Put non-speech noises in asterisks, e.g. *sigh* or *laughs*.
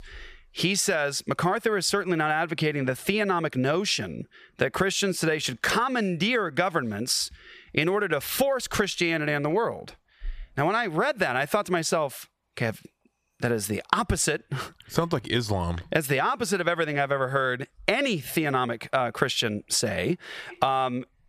He says, MacArthur is certainly not advocating the theonomic notion that Christians today should commandeer governments in order to force Christianity on the world. Now, when I read that, I thought to myself, okay, have, that is the opposite. *laughs* Sounds like Islam. It's the opposite of everything I've ever heard any theonomic uh, Christian say. Um,